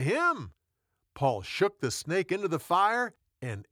him. Paul shook the snake into the fire, and